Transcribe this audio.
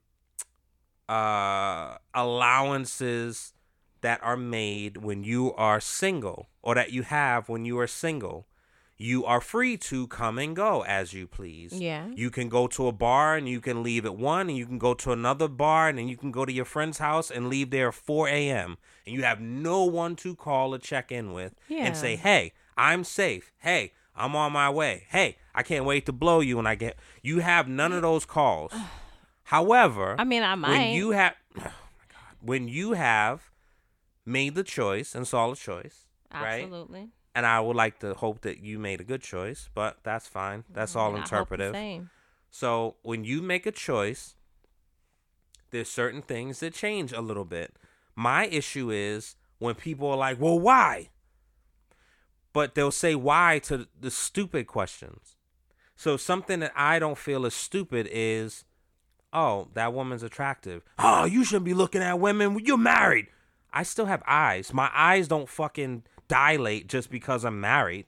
allowances that are made when you are single or that you have when you are single. You are free to come and go as you please. Yeah. You can go to a bar and you can leave at one, and you can go to another bar and then you can go to your friend's house and leave there at 4 a.m. And you have no one to call or check in with yeah. and say, Hey, I'm safe. Hey, I'm on my way. Hey, I can't wait to blow you when I get you have none mm. of those calls. However, I mean I might. when you have oh when you have made the choice and saw the choice. Absolutely. Right? And I would like to hope that you made a good choice, but that's fine. That's yeah, all yeah, interpretive. I hope the same. So when you make a choice, there's certain things that change a little bit. My issue is when people are like, "Well, why?" But they'll say why to the stupid questions. So something that I don't feel is stupid is, "Oh, that woman's attractive." "Oh, you shouldn't be looking at women. You're married." I still have eyes. My eyes don't fucking dilate just because I'm married.